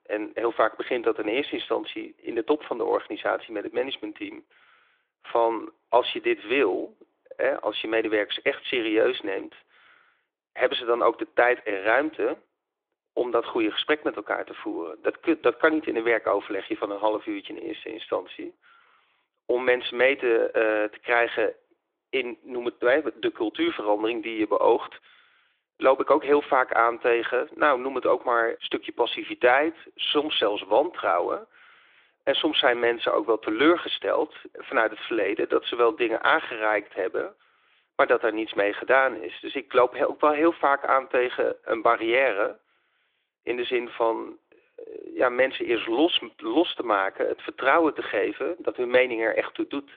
En heel vaak begint dat in eerste instantie in de top van de organisatie met het managementteam. Van als je dit wil, als je medewerkers echt serieus neemt, hebben ze dan ook de tijd en ruimte om dat goede gesprek met elkaar te voeren. Dat, kun, dat kan niet in een werkoverlegje van een half uurtje in eerste instantie. Om mensen mee te, uh, te krijgen in noem het, de cultuurverandering die je beoogt, loop ik ook heel vaak aan tegen. Nou, noem het ook maar een stukje passiviteit. Soms zelfs wantrouwen. En soms zijn mensen ook wel teleurgesteld vanuit het verleden. dat ze wel dingen aangereikt hebben, maar dat er niets mee gedaan is. Dus ik loop ook wel heel vaak aan tegen een barrière. In de zin van ja, mensen eerst los, los te maken, het vertrouwen te geven dat hun mening er echt toe doet.